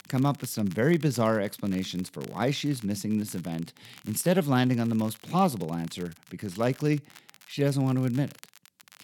come up with some very bizarre explanations for why she is missing this event instead of landing on the most plausible answer because likely she doesn't want to admit it.